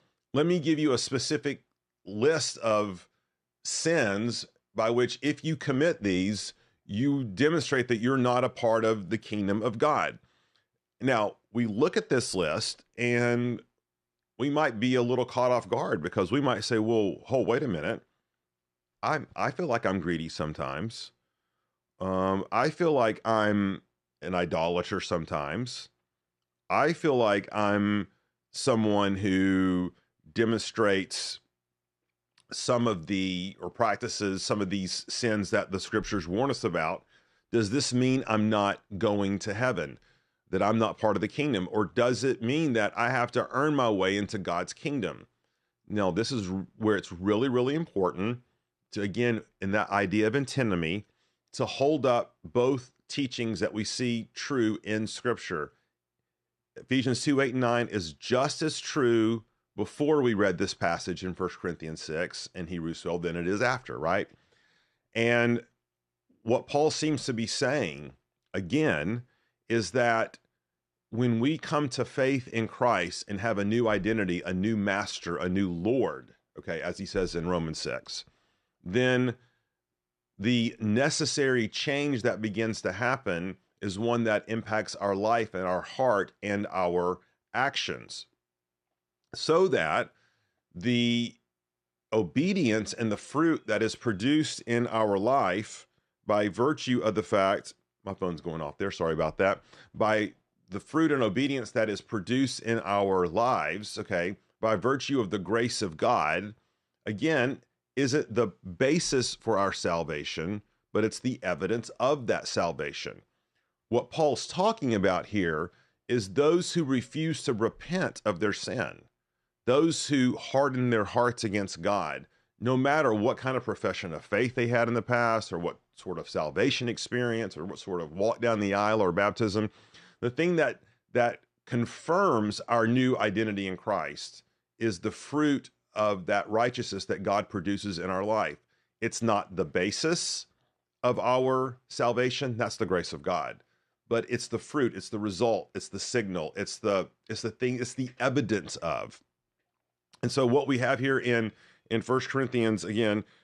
Let me give you a specific list of sins by which, if you commit these, you demonstrate that you're not a part of the kingdom of God. Now, we look at this list and we might be a little caught off guard because we might say, Well, hold, oh, wait a minute. I, I feel like I'm greedy sometimes. Um, I feel like I'm an idolater sometimes. I feel like I'm. Someone who demonstrates some of the or practices some of these sins that the scriptures warn us about, does this mean I'm not going to heaven, that I'm not part of the kingdom, or does it mean that I have to earn my way into God's kingdom? Now, this is where it's really, really important to again, in that idea of antinomy, to, to hold up both teachings that we see true in scripture. Ephesians 2 8 and 9 is just as true before we read this passage in 1 Corinthians 6 and Hebrews 12 then it is after, right? And what Paul seems to be saying again is that when we come to faith in Christ and have a new identity, a new master, a new Lord, okay, as he says in Romans 6, then the necessary change that begins to happen. Is one that impacts our life and our heart and our actions. So that the obedience and the fruit that is produced in our life by virtue of the fact, my phone's going off there, sorry about that. By the fruit and obedience that is produced in our lives, okay, by virtue of the grace of God, again, is it the basis for our salvation, but it's the evidence of that salvation what paul's talking about here is those who refuse to repent of their sin those who harden their hearts against god no matter what kind of profession of faith they had in the past or what sort of salvation experience or what sort of walk down the aisle or baptism the thing that that confirms our new identity in christ is the fruit of that righteousness that god produces in our life it's not the basis of our salvation that's the grace of god but it's the fruit it's the result it's the signal it's the it's the thing it's the evidence of and so what we have here in in first corinthians again